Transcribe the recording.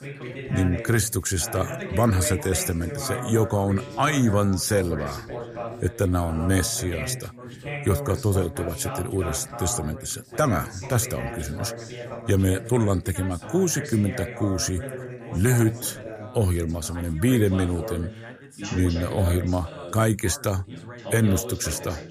niin Kristuksesta vanhassa testamentissa, joka on aivan selvää että nämä on Messiasta, jotka toteutuvat sitten uudessa testamentissa. Tämä, tästä on kysymys. Ja me tullaan tekemään 66 lyhyt ohjelma, semmoinen viiden minuutin niin ohjelma kaikista ennustuksesta,